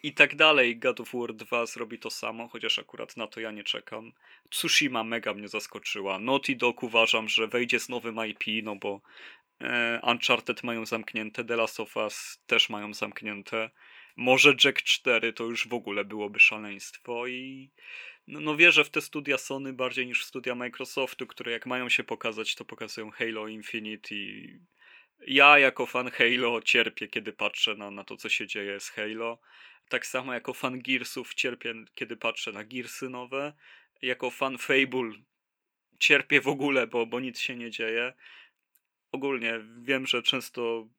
i tak dalej God of War 2 zrobi to samo chociaż akurat na to ja nie czekam Tsushima mega mnie zaskoczyła Naughty Dog uważam, że wejdzie z nowym IP no bo e, Uncharted mają zamknięte The Last of Us też mają zamknięte może Jack 4 to już w ogóle byłoby szaleństwo i no, no wierzę w te studia Sony bardziej niż w studia Microsoftu które jak mają się pokazać to pokazują Halo Infinity ja jako fan Halo cierpię, kiedy patrzę na, na to, co się dzieje z Halo, tak samo jako fan Gearsów cierpię, kiedy patrzę na Gearsy nowe, jako fan Fable cierpię w ogóle, bo, bo nic się nie dzieje. Ogólnie wiem, że często